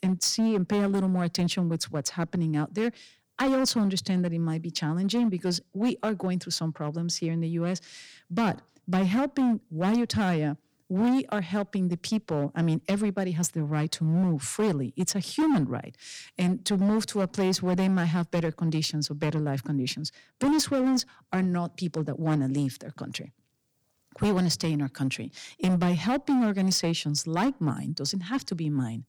and see and pay a little more attention with what's happening out there. I also understand that it might be challenging because we are going through some problems here in the U.S., but by helping Wayutaya. We are helping the people. I mean, everybody has the right to move freely. It's a human right. And to move to a place where they might have better conditions or better life conditions. Venezuelans are not people that want to leave their country. We want to stay in our country. And by helping organizations like mine, doesn't have to be mine,